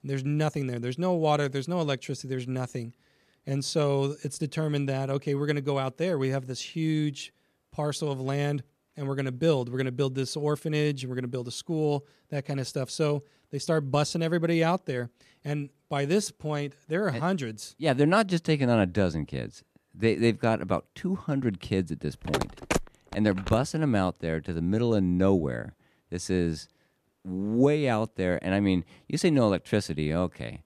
And there's nothing there. There's no water. There's no electricity. There's nothing and so it's determined that okay we're going to go out there we have this huge parcel of land and we're going to build we're going to build this orphanage we're going to build a school that kind of stuff so they start bussing everybody out there and by this point there are hundreds yeah they're not just taking on a dozen kids they, they've got about 200 kids at this point and they're bussing them out there to the middle of nowhere this is way out there and i mean you say no electricity okay